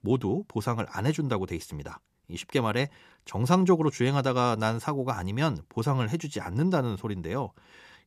모두 보상을 안 해준다고 되어 있습니다. 쉽게 말해 정상적으로 주행하다가 난 사고가 아니면 보상을 해주지 않는다는 소리인데요.